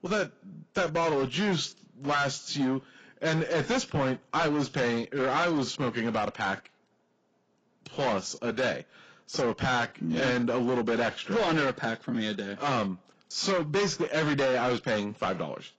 well that that bottle of juice lasts you and at this point i was paying or i was smoking about a pack Plus a day, so a pack yeah. and a little bit extra, A little under a pack for me a day. Um, so basically every day I was paying five dollars.